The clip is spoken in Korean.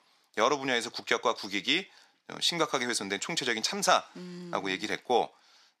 여러 분야에서 국격과 국익이 심각하게 훼손된 총체적인 참사라고 음. 얘기를 했고